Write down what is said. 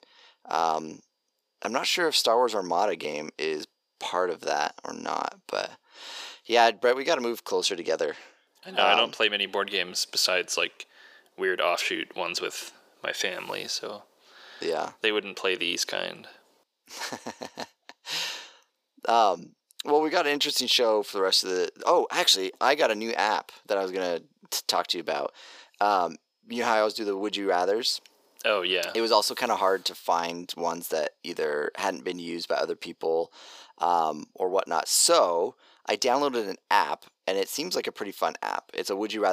Um I'm not sure if Star Wars Armada game is Part of that or not, but yeah, Brett, we got to move closer together. I know. Um, I don't play many board games besides like weird offshoot ones with my family, so yeah, they wouldn't play these kind. um. Well, we got an interesting show for the rest of the. Oh, actually, I got a new app that I was gonna t- talk to you about. Um You know, how I always do the Would You Rather's. Oh yeah. It was also kind of hard to find ones that either hadn't been used by other people. Um, or whatnot. So I downloaded an app and it seems like a pretty fun app. It's a would you